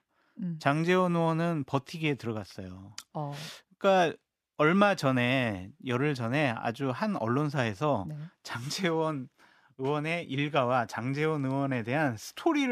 음. 장재원 의원은 버티기에 들어갔어요. 어. 그러니까 얼마 전에, 열흘 전에 아주 한 언론사에서 네. 장재원 의원의 일가와 장재원 의원에 대한